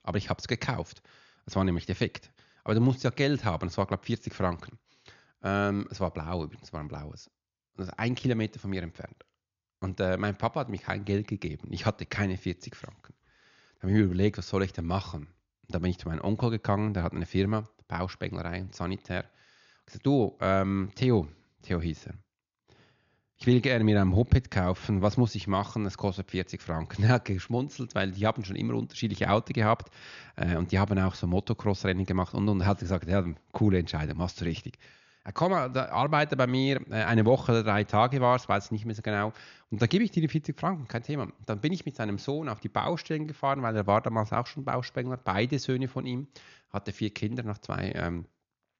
Aber ich habe es gekauft. Das war nämlich defekt. Aber du musst ja Geld haben, das war, glaube 40 Franken. Es ähm, war blau übrigens, es war ein blaues. Das ist ein Kilometer von mir entfernt. Und äh, mein Papa hat mir kein Geld gegeben. Ich hatte keine 40 Franken habe mir überlegt, was soll ich denn machen? da bin ich zu meinem Onkel gegangen, der hat eine Firma, Bauspenglerei und Sanitär. Gesagt, du ähm, Theo, Theo hieß er. Ich will gerne mir einem Hopet kaufen, was muss ich machen? Das kostet 40 Franken. Er hat geschmunzelt, weil die haben schon immer unterschiedliche Autos gehabt äh, und die haben auch so Motocross Rennen gemacht und, und er hat gesagt, ja, coole Entscheidung, machst du richtig er arbeitet bei mir, eine Woche oder drei Tage war es, weiß ich nicht mehr so genau. Und da gebe ich dir die 40 Franken, kein Thema. Dann bin ich mit seinem Sohn auf die Baustellen gefahren, weil er war damals auch schon Bauspringer, beide Söhne von ihm, hatte vier Kinder, noch zwei, ähm,